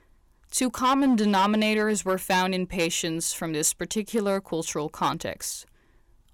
Two common denominators were found in patients from this particular cultural context.